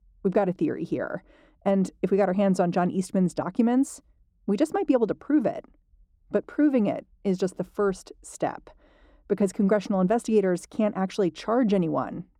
We've got a theory here. and if we got our hands on John Eastman's documents, we just might be able to prove it. But proving it is just the first step because congressional investigators can't actually charge anyone